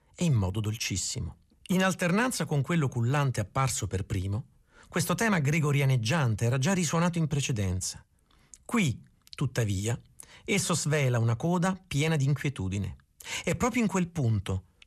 e in modo dolcissimo. In alternanza con quello cullante apparso per primo, questo tema gregorianeggiante era già risuonato in precedenza. Qui, tuttavia, esso svela una coda piena di inquietudine. E proprio in quel punto,